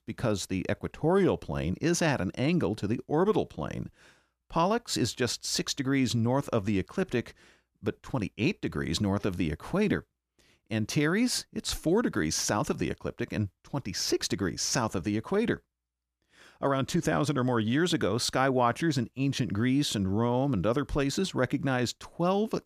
because the equatorial plane is at an angle to the orbital plane pollux is just 6 degrees north of the ecliptic but 28 degrees north of the equator antares it's 4 degrees south of the ecliptic and 26 degrees south of the equator Around 2,000 or more years ago, sky watchers in ancient Greece and Rome and other places recognized 12